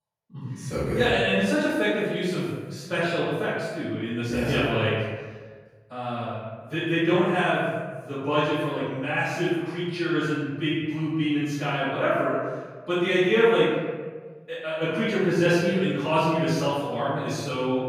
Mm-hmm. So good. Yeah, and it's such effective use of special effects too, in the sense yeah. Yeah. of like uh, they they don't have the budget for like massive creatures and big blue beam in sky, whatever. But the idea of like a, a creature possessing you and causing you to self harm is so